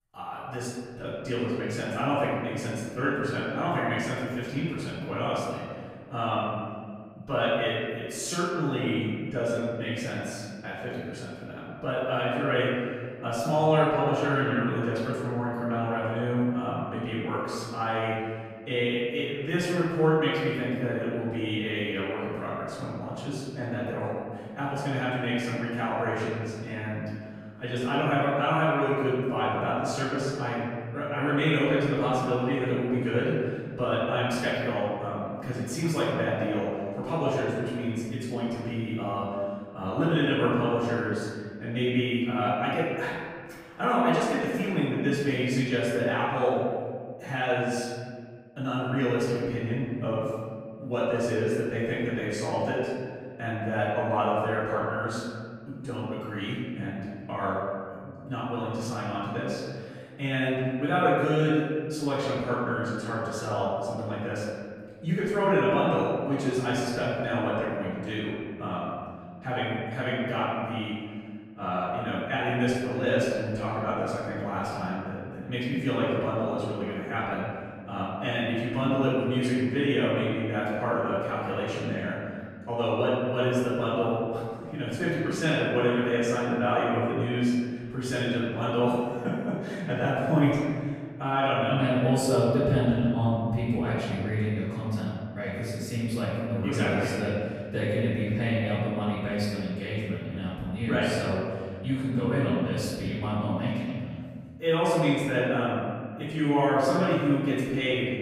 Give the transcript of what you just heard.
this do- deal doesn't make sense. I don't think it makes sense at thirty percent. I don't think it makes sense at fifteen percent, quite honestly. Um, but it it certainly doesn't make sense at fifty percent for them. But uh, if you're a a smaller publisher and you're really desperate for more incremental revenue, um, maybe it works. I. A, it, this report makes me think that it will be a, a work in progress when it launches, and that there will Apple's going to have to make some recalibrations. And I just I don't have I don't have a really good vibe about this service. I I remain open to the possibility that it will be good, but I'm skeptical because um, it seems like a bad deal for publishers, which means it's going to be a, a limited number of publishers. And maybe uh, I get I don't know. I just get the feeling that this may suggest that Apple has. An unrealistic opinion of what this is—that they think that they've solved it—and that a lot of their partners don't agree and are not willing to sign on to this. And without a good selection of partners, it's hard to sell something like this. You could throw it in a bundle, which is, I suspect, now what they're going to do. Um, having having gotten the. Uh, you know, adding this to the list, and we talked about this, I think, last time, that, that makes me feel like the bundle is really going to happen. Um, and if you bundle it with music and video, maybe that's part of the calculation there. Although, what, what is the bundle? you know, it's 50% of whatever they assign the value of the news percentage of the bundle at that point. I don't know. And then also dependent on people actually reading your content. Right. Because it seems like from the rumors exactly. that they're going to be paying out the money based on engagement in Apple News. Right. So you can go in on this, but you might not make anything. It also means that um, if you are somebody who gets paid